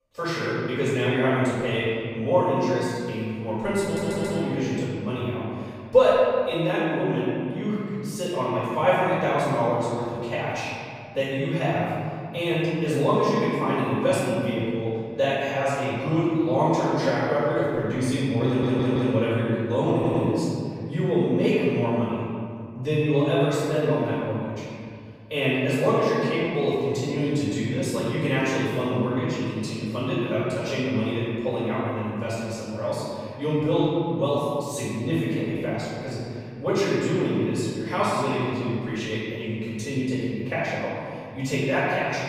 for sure, because now you're having to pay more interest and more principal because you took the money out. But in that moment, you could sit on like $500,000 worth of cash that you have. And as long as you can find an investment vehicle that has a good long term track record of producing more than whatever your loan is, you will make more money. Than you will ever spend on that mortgage. And as long as you're capable of continuing to do this, like you can actually fund the mortgage and continue to fund it without touching the money that you're pulling out and then investing somewhere else, you'll build wealth significantly faster. Because what you're doing is your house is going to continue to appreciate and you can continue taking the cash out. You take that cash,